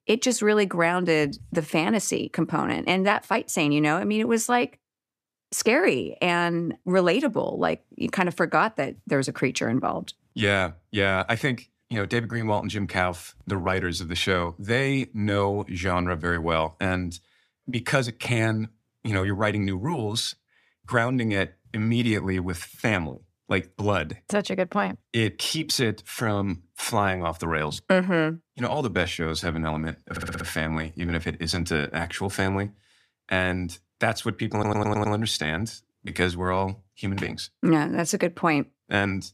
it just really grounded the fantasy component and that fight scene you know i mean it was like scary and relatable like you kind of forgot that there was a creature involved yeah yeah i think you know David Greenwalt and Jim Kauf, the writers of the show. They know genre very well, and because it can, you know, you're writing new rules, grounding it immediately with family, like blood. Such a good point. It keeps it from flying off the rails. Mm-hmm. You know, all the best shows have an element of family, even if it isn't an actual family, and that's what people understand because we're all human beings. Yeah, that's a good point. And.